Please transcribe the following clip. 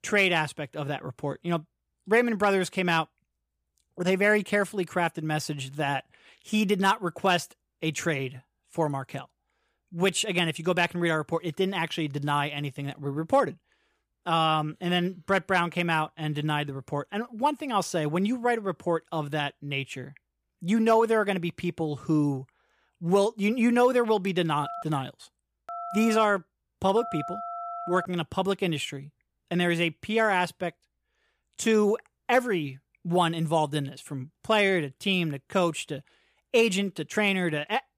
trade aspect of that report you know raymond brothers came out with a very carefully crafted message that he did not request a trade for markel which again if you go back and read our report it didn't actually deny anything that we reported um, and then brett brown came out and denied the report and one thing i'll say when you write a report of that nature you know there are going to be people who will you, you know there will be deni- denials these are public people working in a public industry and there is a pr aspect to everyone involved in this from player to team to coach to agent to trainer to